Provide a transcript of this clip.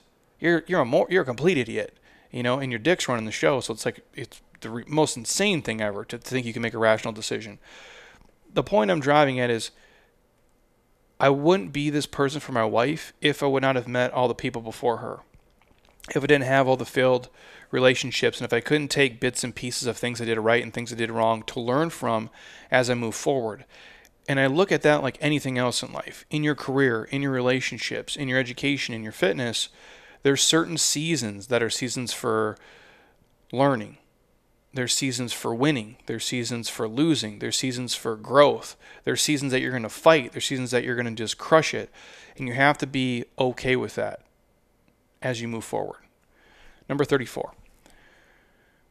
you're you're a more, you're a complete idiot, you know. And your dicks running the show, so it's like it's the most insane thing ever to think you can make a rational decision. The point I'm driving at is i wouldn't be this person for my wife if i would not have met all the people before her if i didn't have all the failed relationships and if i couldn't take bits and pieces of things i did right and things i did wrong to learn from as i move forward and i look at that like anything else in life in your career in your relationships in your education in your fitness there's certain seasons that are seasons for learning there's seasons for winning. There's seasons for losing. There's seasons for growth. There's seasons that you're going to fight. There's seasons that you're going to just crush it. And you have to be okay with that as you move forward. Number 34.